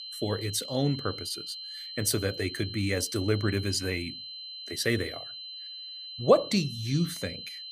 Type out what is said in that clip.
for its own purposes and so that they could be as deliberative as they they say they are. What do you think